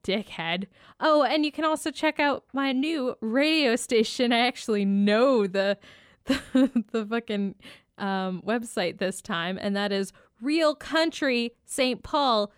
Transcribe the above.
dickhead. Oh, and you can also check out my new radio station. I actually know the the, the fucking um, website this time, and that is real country